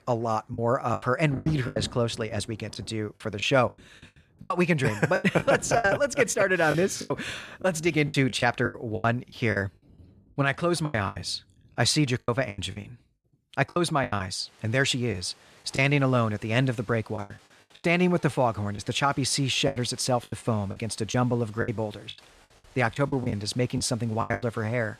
a lot more of her and read her as closely as we get to do for the show but we can dream but let's uh, let's get started on this so let's dig into chapter 1 here when i close my eyes i see Jacoba angevine i close my eyes and there she is Standing alone at the end of the breakwater, standing with the foghorn as the choppy sea shatters itself to foam against a jumble of gray boulders. The October wind is making something wild of her hair,